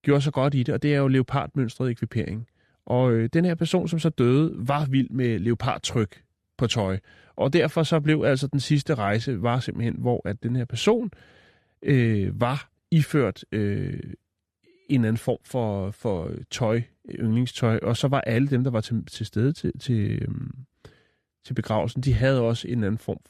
gjorde så godt i det og det er jo leopardmønstret ekvipering. Og øh, den her person som så døde var vild med leopardtryk på tøj. Og derfor så blev altså den sidste rejse var simpelthen hvor at den her person øh, var iført øh, en eller anden form for for tøj yndlingstøj og så var alle dem der var til, til stede til til øh, til begravelsen. De havde også en anden form